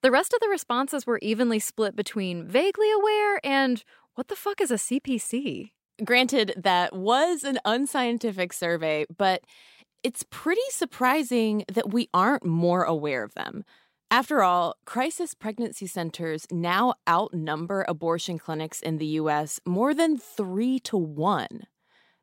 the rest of the responses were evenly split between vaguely aware and "what the fuck is a CPC." Granted, that was an unscientific survey, but it's pretty surprising that we aren't more aware of them. After all, crisis pregnancy centers now outnumber abortion clinics in the U.S. more than three to one.